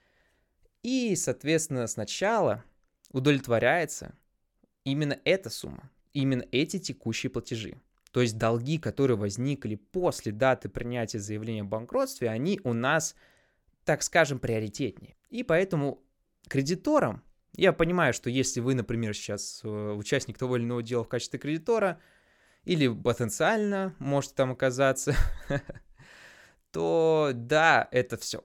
И, соответственно, сначала удовлетворяется именно эта сумма, именно эти текущие платежи. То есть долги, которые возникли после даты принятия заявления о банкротстве, они у нас, так скажем, приоритетнее. И поэтому кредиторам... Я понимаю, что если вы, например, сейчас участник того или иного дела в качестве кредитора, или потенциально можете там оказаться, то да, это все